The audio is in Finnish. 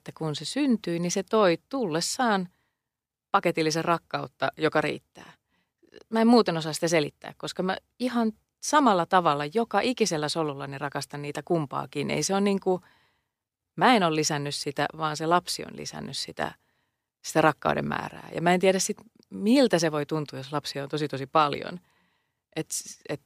kun se syntyy, niin se toi tullessaan paketillisen rakkautta, joka riittää. Mä en muuten osaa sitä selittää, koska mä ihan samalla tavalla joka ikisellä solulla niin rakastan niitä kumpaakin. Ei se on niin mä en ole lisännyt sitä, vaan se lapsi on lisännyt sitä, sitä, rakkauden määrää. Ja mä en tiedä sit, miltä se voi tuntua, jos lapsia on tosi tosi paljon. Että et